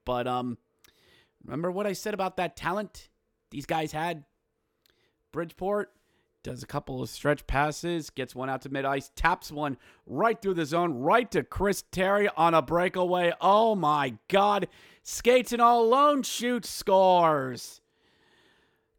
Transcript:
But um, remember what I said about that talent. These guys had Bridgeport, does a couple of stretch passes, gets one out to mid-ice, taps one right through the zone, right to Chris Terry on a breakaway. Oh, my God. Skates and all alone shoot scores.